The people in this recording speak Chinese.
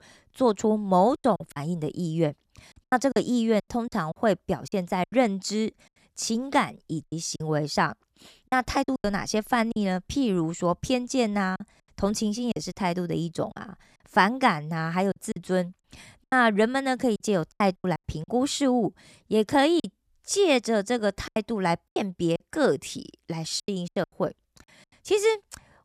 做出某种反应的意愿。那这个意愿通常会表现在认知。情感以及行为上，那态度有哪些范例呢？譬如说偏见呐、啊，同情心也是态度的一种啊，反感呐、啊，还有自尊。那人们呢，可以借由态度来评估事物，也可以借着这个态度来辨别个体，来适应社会。其实